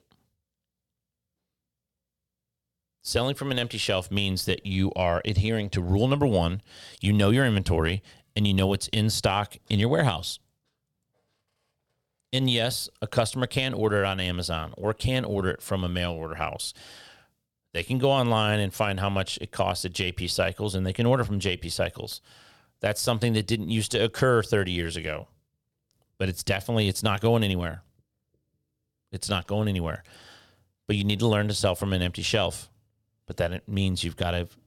Selling from an empty shelf means that you are adhering to rule number one, you know your inventory, and you know what's in stock in your warehouse. And yes, a customer can order it on Amazon or can order it from a mail order house they can go online and find how much it costs at jp cycles and they can order from jp cycles that's something that didn't used to occur 30 years ago but it's definitely it's not going anywhere it's not going anywhere but you need to learn to sell from an empty shelf but that means you've got to